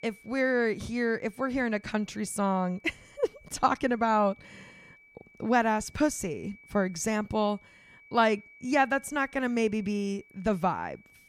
if we're here, if we're hearing a country song, talking about wet ass pussy, for example like yeah that's not gonna maybe be the vibe